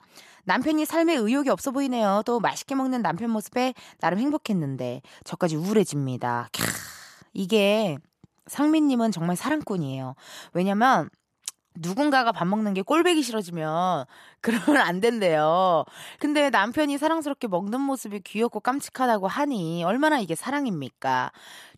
남편이 삶의 의욕이 없어 보이네요. 또 맛있게 먹는 남편 모습에 나름 행복했는데 저까지 우울해집니다. 캬. 이게 상민 님은 정말 사랑꾼이에요. 왜냐면 누군가가 밥 먹는 게 꼴보기 싫어지면 그러면 안 된대요. 근데 남편이 사랑스럽게 먹는 모습이 귀엽고 깜찍하다고 하니 얼마나 이게 사랑입니까?